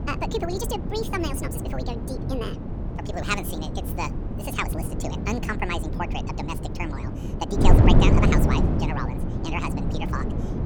Uh, but, Cooper, will you just do a brief thumbnail synopsis before we go deep in there? For people who haven't seen it, it's the, this is how it's listed too an uncompromising portrait of domestic turmoil that details the breakdown of a housewife, Jenna Rollins, and her husband, Peter Falk,